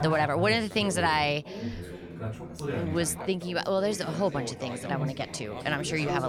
the whatever one of the things that i was thinking about well there's a whole bunch of things that i want to get to and i'm sure you have a